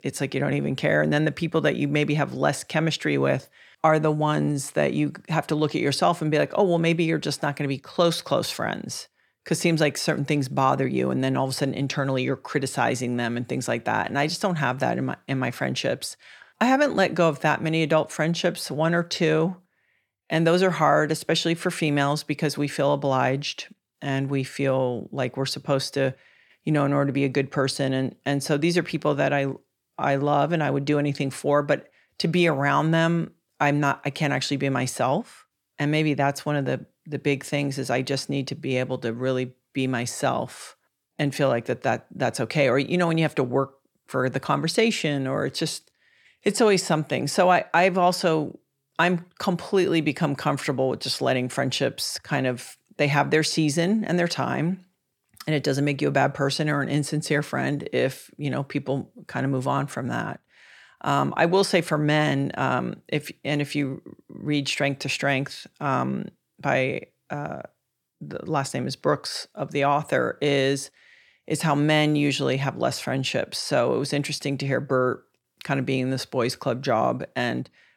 it's like you don't even care. And then the people that you maybe have less chemistry with are the ones that you have to look at yourself and be like, oh, well, maybe you're just not going to be close, close friends. Cause it seems like certain things bother you. And then all of a sudden internally you're criticizing them and things like that. And I just don't have that in my in my friendships. I haven't let go of that many adult friendships, one or two. And those are hard, especially for females, because we feel obliged and we feel like we're supposed to, you know, in order to be a good person. And and so these are people that I I love and I would do anything for. But to be around them, I'm not I can't actually be myself. And maybe that's one of the the big things is I just need to be able to really be myself and feel like that that that's okay. Or, you know, when you have to work for the conversation or it's just it's always something. So I I've also I'm completely become comfortable with just letting friendships kind of they have their season and their time, and it doesn't make you a bad person or an insincere friend if you know people kind of move on from that. Um, I will say for men, um, if and if you read Strength to Strength um, by uh, the last name is Brooks of the author is is how men usually have less friendships. So it was interesting to hear Bert kind of being in this boys' club job, and